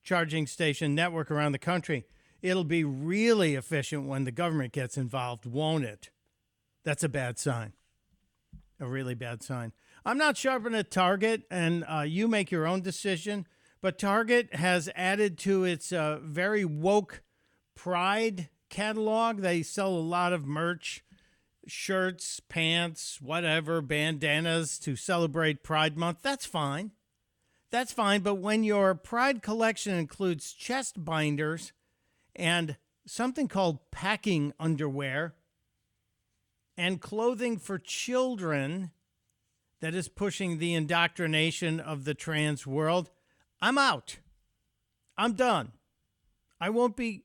charging station network around the country it'll be really efficient when the government gets involved won't it that's a bad sign a really bad sign. i'm not sharpening a target and uh, you make your own decision but target has added to its uh, very woke pride. Catalog. They sell a lot of merch, shirts, pants, whatever, bandanas to celebrate Pride Month. That's fine. That's fine. But when your Pride collection includes chest binders and something called packing underwear and clothing for children that is pushing the indoctrination of the trans world, I'm out. I'm done. I won't be.